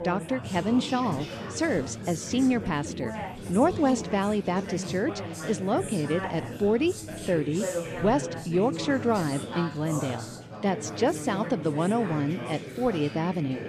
Dr. Kevin Shaw, serves as senior pastor. Northwest Valley Baptist Church is located at 4030 West Yorkshire Drive in Glendale. That's just south of the 101 at fortieth Avenue.